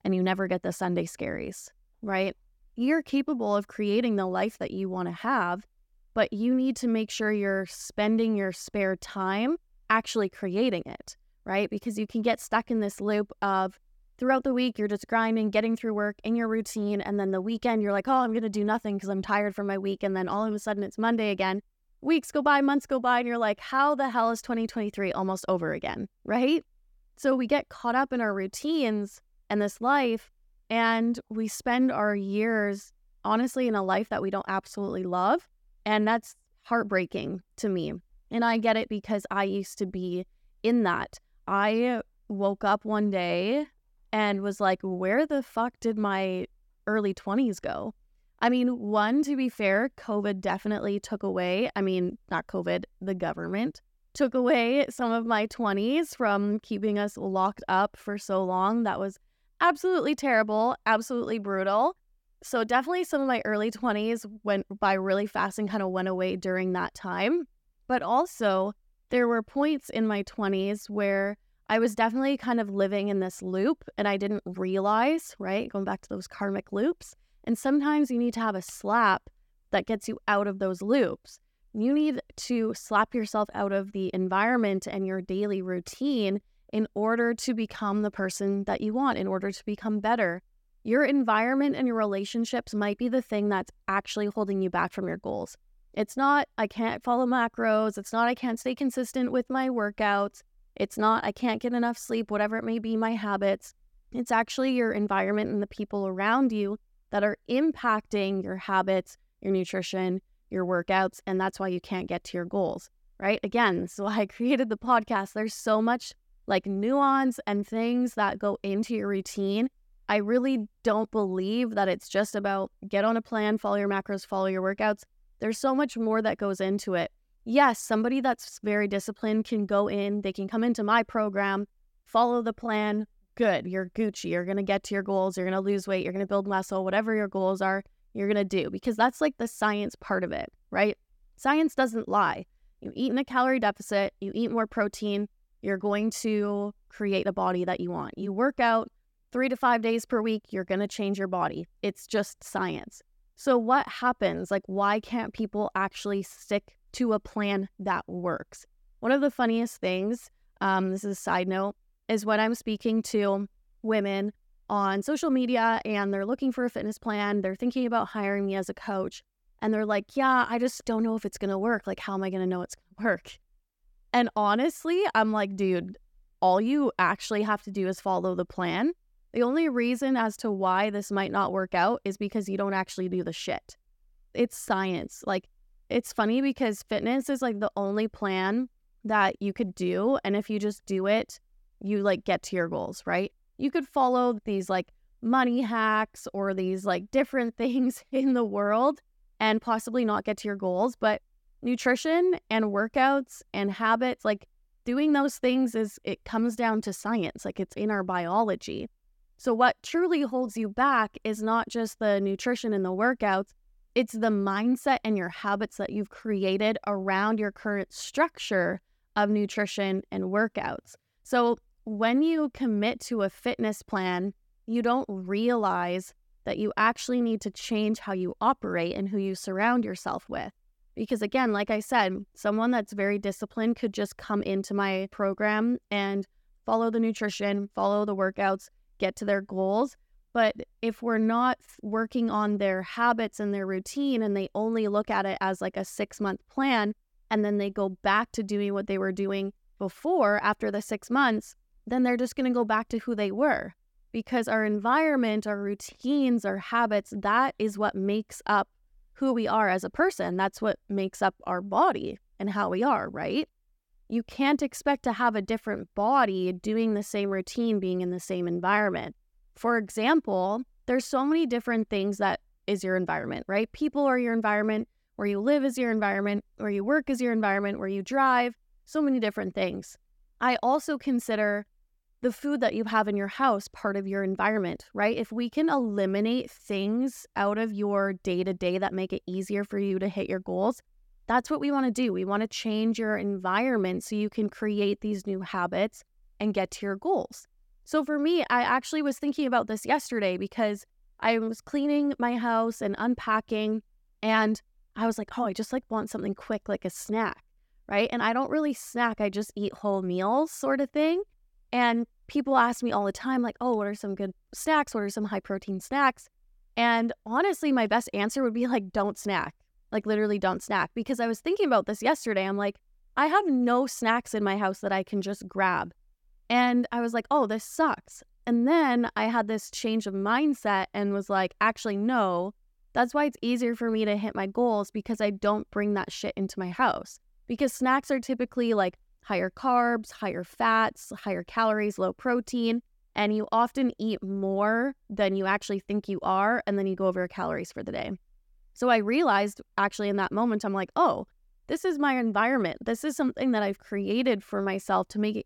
and you never get the Sunday scaries, right? You're capable of creating the life that you want to have, but you need to make sure you're spending your spare time actually creating it, right? Because you can get stuck in this loop of throughout the week, you're just grinding, getting through work in your routine. And then the weekend, you're like, oh, I'm going to do nothing because I'm tired for my week. And then all of a sudden, it's Monday again. Weeks go by, months go by, and you're like, how the hell is 2023 almost over again? Right? So we get caught up in our routines and this life, and we spend our years honestly in a life that we don't absolutely love. And that's heartbreaking to me. And I get it because I used to be in that. I woke up one day and was like, where the fuck did my early 20s go? I mean, one, to be fair, COVID definitely took away, I mean, not COVID, the government took away some of my 20s from keeping us locked up for so long. That was absolutely terrible, absolutely brutal. So definitely some of my early 20s went by really fast and kind of went away during that time. But also, there were points in my 20s where I was definitely kind of living in this loop and I didn't realize, right? Going back to those karmic loops. And sometimes you need to have a slap that gets you out of those loops. You need to slap yourself out of the environment and your daily routine in order to become the person that you want, in order to become better. Your environment and your relationships might be the thing that's actually holding you back from your goals. It's not, I can't follow macros. It's not, I can't stay consistent with my workouts. It's not, I can't get enough sleep, whatever it may be, my habits. It's actually your environment and the people around you. That are impacting your habits, your nutrition, your workouts, and that's why you can't get to your goals, right? Again, so I created the podcast. There's so much like nuance and things that go into your routine. I really don't believe that it's just about get on a plan, follow your macros, follow your workouts. There's so much more that goes into it. Yes, somebody that's very disciplined can go in, they can come into my program, follow the plan. Good. You're Gucci. You're gonna get to your goals. You're gonna lose weight. You're gonna build muscle. Whatever your goals are, you're gonna do because that's like the science part of it, right? Science doesn't lie. You eat in a calorie deficit. You eat more protein. You're going to create the body that you want. You work out three to five days per week. You're gonna change your body. It's just science. So what happens? Like, why can't people actually stick to a plan that works? One of the funniest things. Um, this is a side note. Is when I'm speaking to women on social media and they're looking for a fitness plan. They're thinking about hiring me as a coach. And they're like, yeah, I just don't know if it's gonna work. Like, how am I gonna know it's gonna work? And honestly, I'm like, dude, all you actually have to do is follow the plan. The only reason as to why this might not work out is because you don't actually do the shit. It's science. Like, it's funny because fitness is like the only plan that you could do. And if you just do it, you like get to your goals, right? You could follow these like money hacks or these like different things in the world and possibly not get to your goals, but nutrition and workouts and habits like doing those things is it comes down to science, like it's in our biology. So what truly holds you back is not just the nutrition and the workouts, it's the mindset and your habits that you've created around your current structure of nutrition and workouts. So when you commit to a fitness plan, you don't realize that you actually need to change how you operate and who you surround yourself with. Because, again, like I said, someone that's very disciplined could just come into my program and follow the nutrition, follow the workouts, get to their goals. But if we're not working on their habits and their routine and they only look at it as like a six month plan, and then they go back to doing what they were doing before after the six months, then they're just going to go back to who they were because our environment our routines our habits that is what makes up who we are as a person that's what makes up our body and how we are right you can't expect to have a different body doing the same routine being in the same environment for example there's so many different things that is your environment right people are your environment where you live is your environment where you work is your environment where you drive so many different things i also consider the food that you have in your house part of your environment right if we can eliminate things out of your day to day that make it easier for you to hit your goals that's what we want to do we want to change your environment so you can create these new habits and get to your goals so for me i actually was thinking about this yesterday because i was cleaning my house and unpacking and i was like oh i just like want something quick like a snack right and i don't really snack i just eat whole meals sort of thing and people ask me all the time, like, oh, what are some good snacks? What are some high protein snacks? And honestly, my best answer would be like, don't snack, like, literally, don't snack. Because I was thinking about this yesterday. I'm like, I have no snacks in my house that I can just grab. And I was like, oh, this sucks. And then I had this change of mindset and was like, actually, no. That's why it's easier for me to hit my goals because I don't bring that shit into my house. Because snacks are typically like, Higher carbs, higher fats, higher calories, low protein, and you often eat more than you actually think you are. And then you go over your calories for the day. So I realized actually in that moment, I'm like, oh, this is my environment. This is something that I've created for myself to make it